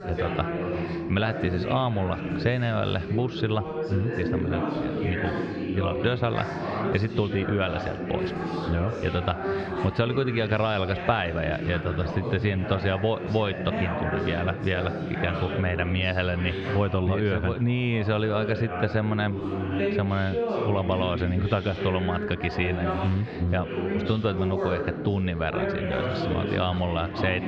Ja, tuota, ja me lähdettiin siis aamulla Seinäjoelle bussilla, mm. siis tämmöisellä niin ja sitten tultiin yöllä sieltä pois. Joo. Ja tota, mutta se oli kuitenkin aika railakas päivä ja, ja tota, sitten siinä tosiaan vo, voittokin tuli vielä, vielä ikään kuin meidän miehelle. Voitolla niin, Voit olla niin, yöhön. Se, niin, se oli aika sitten semmoinen, semmoinen niin se niin kuin siinä. Ja, mm-hmm. ja musta tuntuu, että mä nukuin ehkä tunnin verran siinä Döösässä. Mä otin aamulla